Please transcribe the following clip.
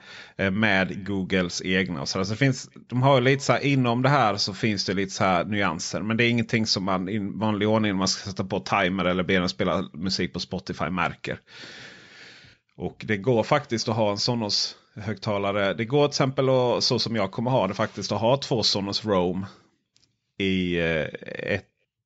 Eh, med Googles egna. så det finns, de har ju lite så här, Inom det här så finns det lite så här nyanser. Men det är ingenting som man i vanlig ordning när man ska sätta på timer eller be den spela musik på Spotify märker. Och det går faktiskt att ha en Sonos-högtalare. Det går till exempel så som jag kommer ha det faktiskt att ha två Sonos Roam. I eh, ett.